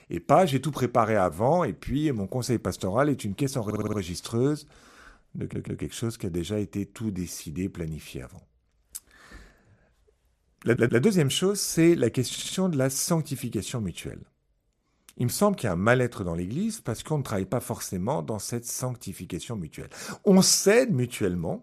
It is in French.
et pas j'ai tout préparé avant et puis et mon conseil pastoral est une caisse enregistreuse de quelque chose qui a déjà été tout décidé, planifié avant. La deuxième chose, c'est la question de la sanctification mutuelle. Il me semble qu'il y a un mal-être dans l'Église parce qu'on ne travaille pas forcément dans cette sanctification mutuelle. On cède mutuellement.